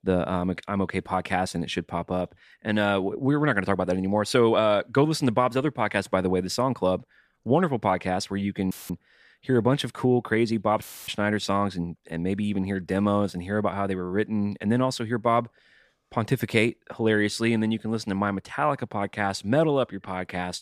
the um, i'm okay podcast and it should pop up and uh, we're not going to talk about that anymore so uh, go listen to bob's other podcast by the way the song club wonderful podcast where you can hear a bunch of cool crazy bob schneider songs and, and maybe even hear demos and hear about how they were written and then also hear bob pontificate hilariously and then you can listen to my metallica podcast metal up your